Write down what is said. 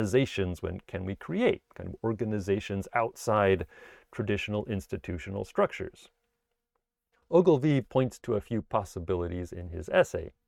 can we create kind of organizations outside traditional institutional structures ogilvy points to a few possibilities in his essay